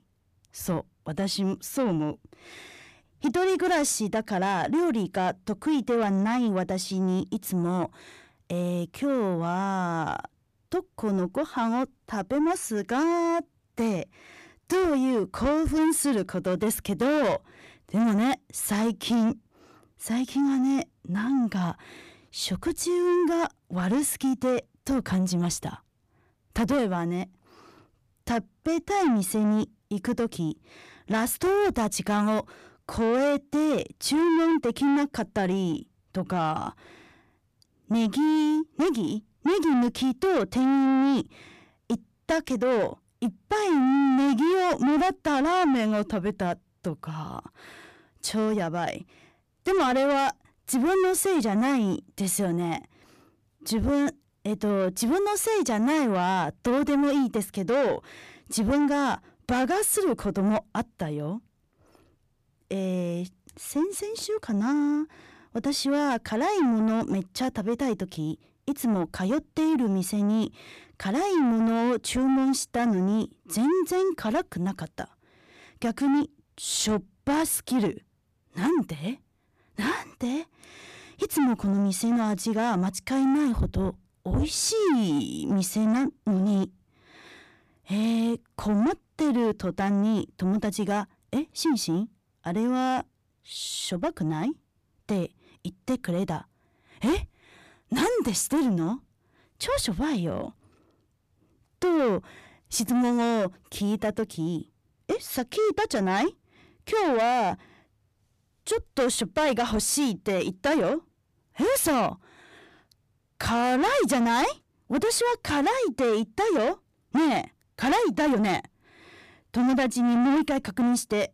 そう私もそう思う。一人暮らしだから料理が得意ではない私にいつも「えー、今日はどこのご飯を食べますか?」って。という興奮することですけど、でもね、最近、最近はね、なんか、食事運が悪すぎてと感じました。例えばね、食べたい店に行くとき、ラストオーダー時間を超えて注文できなかったりとか、ネギ、ネギネギ抜きと店員に行ったけど、いっぱいネギをもらったラーメンを食べたとか超やばいでもあれは自分のせいじゃないですよね自分えっと自分のせいじゃないはどうでもいいですけど自分がバガすることもあったよ、えー、先々週かな私は辛いものめっちゃ食べたいときいつも通っている店に辛いものを注文したのに、全然辛くなかった。逆に、しょっぱすぎる。なんでなんでいつもこの店の味が間違いないほど、美味しい店なのに。えー、困ってる途端に、友達が、え、シンシンあれはしょっぱくないって言ってくれた。え、なんでしてるの超しょっぱいよ。と質問を聞いたとき、えさ聞いたじゃない？今日はちょっとしょっぱいが欲しいって言ったよ。嘘、辛いじゃない？私は辛いって言ったよ。ねえ、辛いだよね。友達にもう一回確認して